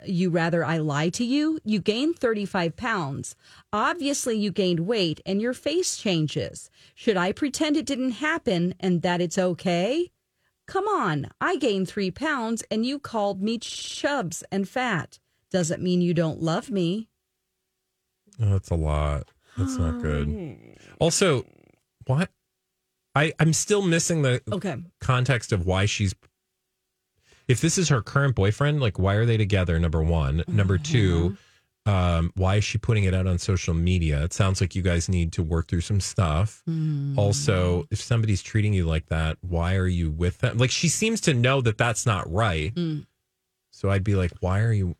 you rather I lie to you? You gained thirty-five pounds. Obviously you gained weight and your face changes. Should I pretend it didn't happen and that it's okay? Come on, I gained three pounds and you called me chubs and fat. Doesn't mean you don't love me. Oh, that's a lot. That's not good. Also, what? I I'm still missing the okay context of why she's. If this is her current boyfriend, like why are they together? Number one, number two, um, why is she putting it out on social media? It sounds like you guys need to work through some stuff. Mm. Also, if somebody's treating you like that, why are you with them? Like she seems to know that that's not right. Mm. So I'd be like, why are you?